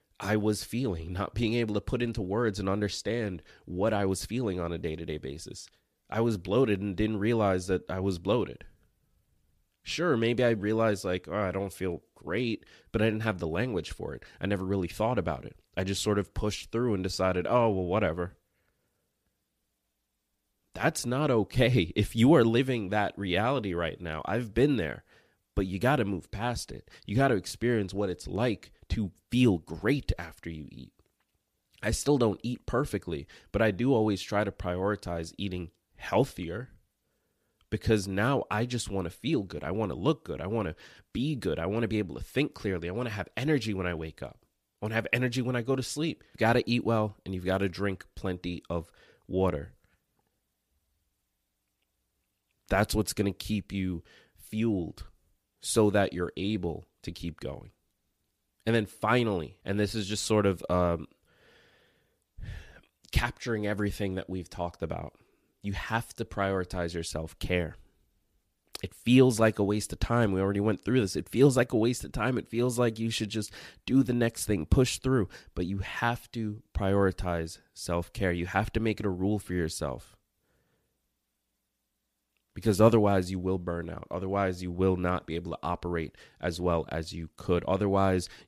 I was feeling, not being able to put into words and understand what I was feeling on a day to day basis. I was bloated and didn't realize that I was bloated. Sure, maybe I realized, like, oh, I don't feel great, but I didn't have the language for it. I never really thought about it. I just sort of pushed through and decided, oh, well, whatever. That's not okay. If you are living that reality right now, I've been there. But you got to move past it. You got to experience what it's like to feel great after you eat. I still don't eat perfectly, but I do always try to prioritize eating healthier because now I just want to feel good. I want to look good. I want to be good. I want to be able to think clearly. I want to have energy when I wake up. I want to have energy when I go to sleep. You got to eat well and you've got to drink plenty of water. That's what's going to keep you fueled. So that you're able to keep going. And then finally, and this is just sort of um, capturing everything that we've talked about, you have to prioritize your self care. It feels like a waste of time. We already went through this. It feels like a waste of time. It feels like you should just do the next thing, push through. But you have to prioritize self care, you have to make it a rule for yourself. Because otherwise, you will burn out. Otherwise, you will not be able to operate as well as you could. Otherwise,